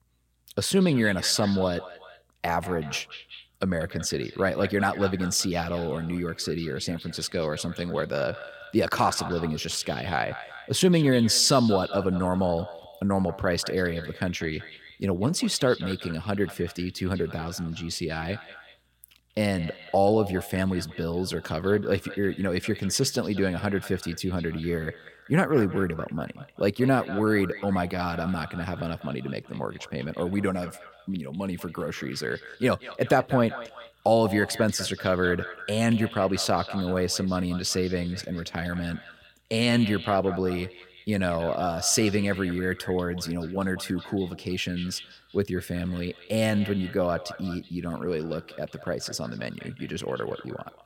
assuming you're in a somewhat average american city right like you're not living in seattle or new york city or san francisco or something where the Yeah, cost of living is just sky high. Assuming you're in somewhat of a normal, a normal priced area of the country, you know, once you start making 150, 200,000 GCI, and all of your family's bills are covered, like you're, you know, if you're consistently doing 150, 200 a year, you're not really worried about money. Like you're not worried, oh my god, I'm not going to have enough money to make the mortgage payment, or we don't have, you know, money for groceries, or you know, at that point. All of your expenses are covered, and you're probably socking away some money into savings and retirement, and you're probably, you know, uh, saving every year towards, you know, one or two cool vacations with your family. And when you go out to eat, you don't really look at the prices on the menu; you just order what you want,